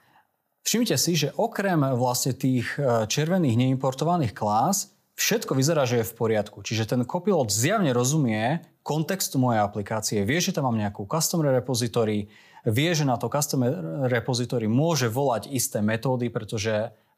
všimnite si, že okrem vlastne tých červených neimportovaných klás, všetko vyzerá, že je v poriadku. Čiže ten kopilot zjavne rozumie, kontext mojej aplikácie, vie, že tam mám nejakú custom repository, vie, že na to custom repository môže volať isté metódy, pretože